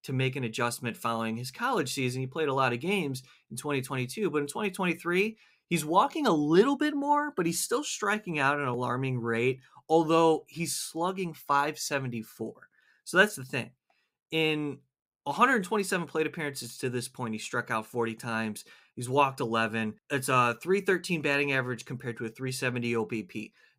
to make an adjustment following his college season he played a lot of games in 2022 but in 2023 he's walking a little bit more but he's still striking out at an alarming rate although he's slugging 574 so that's the thing in 127 plate appearances to this point he struck out 40 times He's walked 11. It's a 313 batting average compared to a 370 OBP.